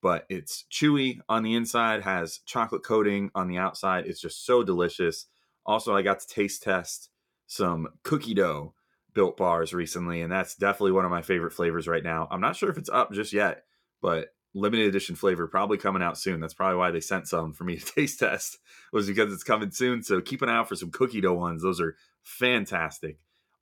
but it's chewy on the inside has chocolate coating on the outside it's just so delicious also i got to taste test some cookie dough built bars recently and that's definitely one of my favorite flavors right now i'm not sure if it's up just yet but limited edition flavor probably coming out soon that's probably why they sent some for me to taste test was because it's coming soon so keep an eye out for some cookie dough ones those are fantastic